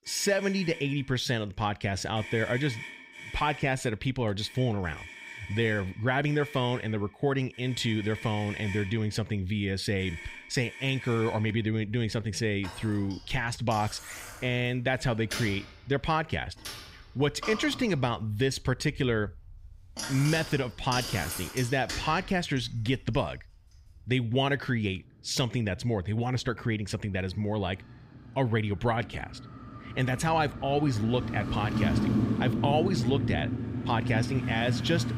seventy to eighty percent of the podcasts out there are just podcasts that are, people are just fooling around. They're grabbing their phone and they're recording into their phone and they're doing something via, say, say Anchor, or maybe they're doing something, say, through Castbox, and that's how they create their podcast. What's interesting about this particular method of podcasting is that podcasters get the bug. They want to create something that's more. They want to start creating something that is more like a radio broadcast. And that's how I've always looked at podcasting. I've always looked at podcasting as just